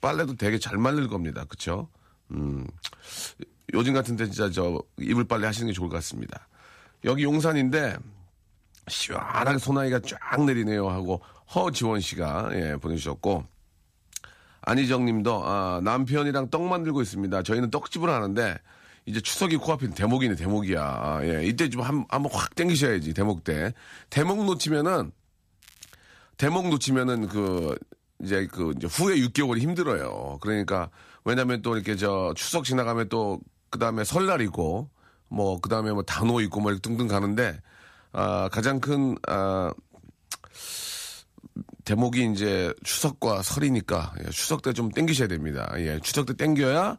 되게 잘 말릴 겁니다. 그렇죠? 음. 요즘 같은 때 진짜 저 이불 빨래 하시는 게 좋을 것 같습니다. 여기 용산인데 시원하게 소나기가 쫙 내리네요. 하고 허지원 씨가 예, 보내주셨고 안희정님도 아 남편이랑 떡 만들고 있습니다. 저희는 떡집을 하는데 이제 추석이 코앞인데 대목이네 대목이야. 아, 예. 이때 좀 한번 확 땡기셔야지 대목 때. 대목 놓치면은. 대목 놓치면은 그 이제 그 이제 후에 6 개월이 힘들어요 그러니까 왜냐면 또 이렇게 저 추석 지나가면 또 그다음에 설날이고 뭐 그다음에 뭐 단호 있고 뭐 이렇게 등등 가는데 아 가장 큰아 대목이 이제 추석과 설이니까 추석 때좀 땡기셔야 됩니다 예 추석 때 땡겨야